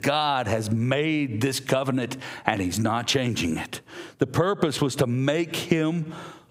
God has made this covenant and He's not changing it. The purpose was to make Him